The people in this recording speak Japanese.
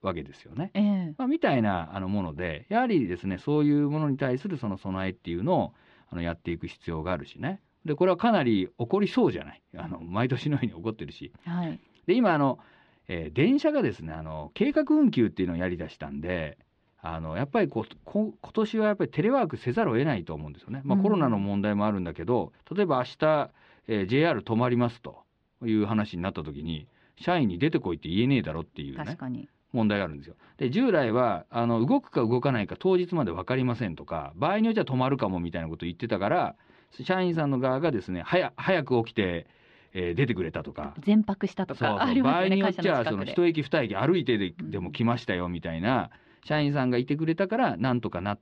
わけですよね。えーまあ、みたいなあのものでやはりですねそういうものに対するその備えっていうのをあのやっていく必要があるしね。で、これはかなり起こりそうじゃないあの、毎年のように起こってるし。はい。で、今、あの、えー、電車がですね、あの、計画運休っていうのをやり出したんで、あの、やっぱりこう、今年はやっぱりテレワークせざるを得ないと思うんですよね。まあ、うん、コロナの問題もあるんだけど、例えば明日、えー、JR 止まりますという話になった時に、社員に出てこいって言えねえだろっていう、ね。確かに。問題があるんですよ。で、従来は、あの、動くか動かないか当日までわかりませんとか、場合によっちゃ止まるかもみたいなこと言ってたから、社員さんの側がですね、はや早く起きて、えー、出てくれたとか。全泊したとかそうそう、ね。場合によっちゃ、その一駅二駅歩いてでも来ましたよみたいな、うんうん。社員さんがいてくれたからなんとかな